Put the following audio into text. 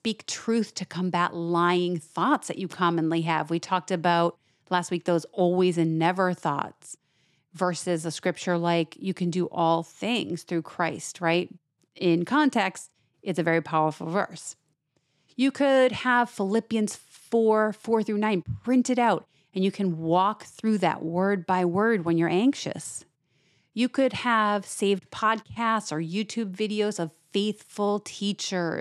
truth to combat lying thoughts that you commonly have. We talked about last week those always and never thoughts, versus a scripture like you can do all things through Christ, right? In context, it's a very powerful verse. You could have Philippians 4 4 through 9 printed out, and you can walk through that word by word when you're anxious. You could have saved podcasts or YouTube videos of faithful